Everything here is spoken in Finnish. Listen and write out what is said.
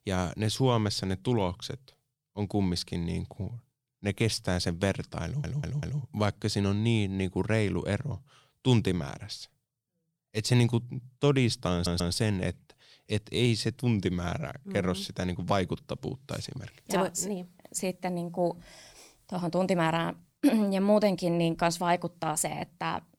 ja ne Suomessa ne tulokset on kumminkin niinku, ne kestää sen vertailu, vaikka siinä on niin niinku reilu ero tuntimäärässä. Et se niinku todistaa sen, että et ei se tuntimäärä mm-hmm. kerro sitä niinku vaikuttavuutta esimerkiksi. Ja, Sitten niinku tuohon tuntimäärään, ja muutenkin niin kanssa vaikuttaa se, että